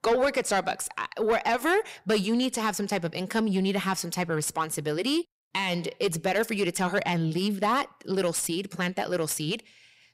go work at Starbucks, I, wherever, but you need to have some type of income, you need to have some type of responsibility and it's better for you to tell her and leave that little seed plant that little seed